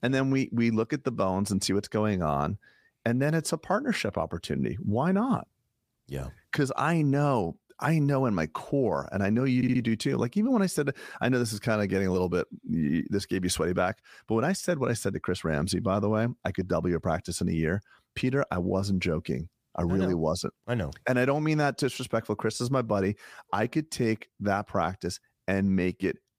and then we we look at the bones and see what's going on and then it's a partnership opportunity. Why not? Yeah, because I know. I know in my core, and I know you do too. Like, even when I said, I know this is kind of getting a little bit, this gave you sweaty back. But when I said what I said to Chris Ramsey, by the way, I could double your practice in a year. Peter, I wasn't joking. I really I wasn't. I know. And I don't mean that disrespectful. Chris is my buddy. I could take that practice and make it